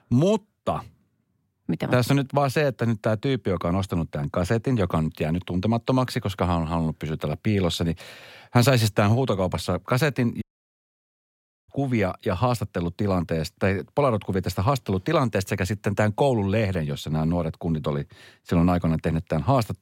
Mutta. Tässä on nyt vaan se, että nyt tämä tyyppi, joka on ostanut tämän kasetin, joka on nyt jäänyt tuntemattomaksi, koska hän on halunnut pysyä täällä piilossa, niin hän sai siis tämän kasetin ja kuvia ja haastattelutilanteesta, polaroit kuvia tästä haastattelutilanteesta sekä sitten tämän koulun lehden, jossa nämä nuoret kunnit oli silloin aikana tehneet tämän